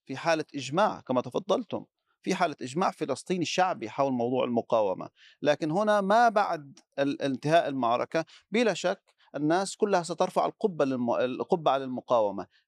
في حاله اجماع كما تفضلتم في حالة إجماع فلسطيني شعبي حول موضوع المقاومة لكن هنا ما بعد انتهاء المعركة بلا شك الناس كلها سترفع القبة على المقاومة